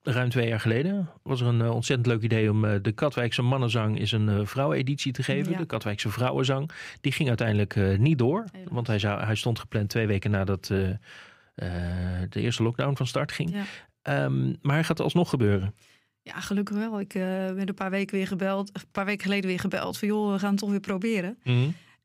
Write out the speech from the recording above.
Ruim twee jaar geleden was er een uh, ontzettend leuk idee om uh, de Katwijkse Mannenzang is een uh, vrouweneditie te geven. Ja. De Katwijkse Vrouwenzang. Die ging uiteindelijk uh, niet door. Ja. Want hij, zou, hij stond gepland twee weken nadat uh, uh, de eerste lockdown van start ging. Ja. Um, maar hij gaat alsnog gebeuren. Ja, gelukkig wel. Ik uh, ben een paar, weken weer gebeld, een paar weken geleden weer gebeld. Van joh, we gaan het toch weer proberen. Mm.